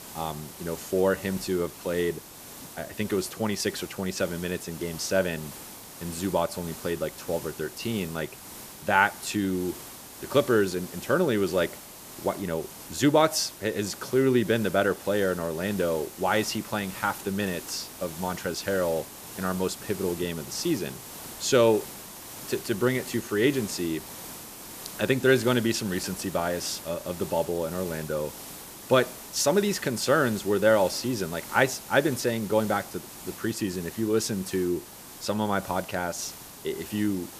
um, you know, for him to have played, I think it was twenty six or twenty seven minutes in Game Seven, and Zubot's only played like twelve or thirteen. Like that to the Clippers and internally was like what you know Zubats has clearly been the better player in Orlando why is he playing half the minutes of Montrez Harrell in our most pivotal game of the season so to to bring it to free agency i think there's going to be some recency bias uh, of the bubble in Orlando but some of these concerns were there all season like i i've been saying going back to the preseason if you listen to some of my podcasts if you